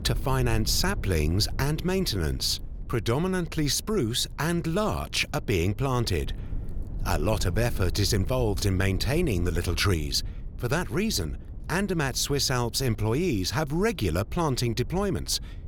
to finance saplings and maintenance Predominantly spruce and larch are being planted. A lot of effort is involved in maintaining the little trees. For that reason, Andermatt Swiss Alps employees have regular planting deployments